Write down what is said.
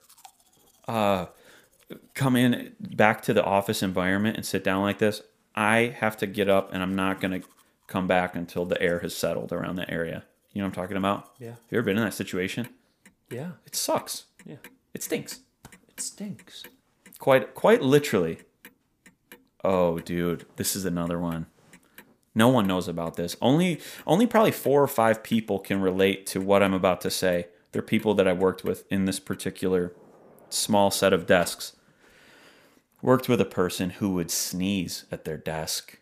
Uh, come in back to the office environment and sit down like this i have to get up and i'm not going to come back until the air has settled around that area you know what i'm talking about yeah have you ever been in that situation yeah it sucks it stinks. It stinks. Quite quite literally. Oh, dude, this is another one. No one knows about this. Only only probably four or five people can relate to what I'm about to say. They're people that I worked with in this particular small set of desks. Worked with a person who would sneeze at their desk.